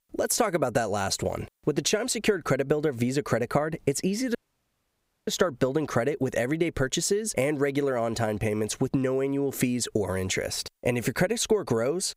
Let's talk about that last one. With the Chime Secured Credit Builder Visa Credit Card, it's easy to start building credit with everyday purchases and regular on-time payments with no annual fees or interest. And if your credit score grows,